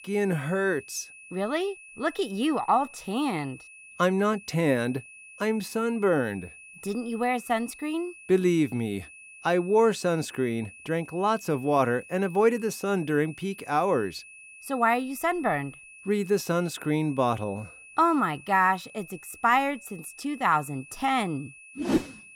hurts. Really? Look at you, all tanned. I'm not tanned, I'm sunburned. Didn't you wear a sunscreen? Believe me, I wore sunscreen, drank lots of water and avoided the sun during peak hours. So why are you sunburned? Read the sunscreen bottle. Oh my gosh, it's expired since